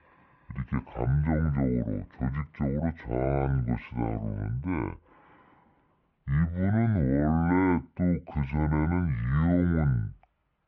이렇게 감정적으로 조직적으로 저항한 것이다 그러는데 이분은 원래 또 그전에는 이용훈